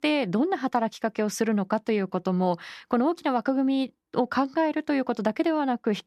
でどんな働きかけをするのかということも、この大きな枠組みを考えるということだけではなく、引